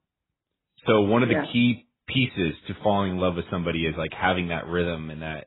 So one of the yeah. key pieces to falling in love with somebody is like having that rhythm and that